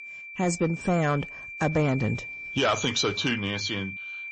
has been found abandoned yeah i think so too nancy and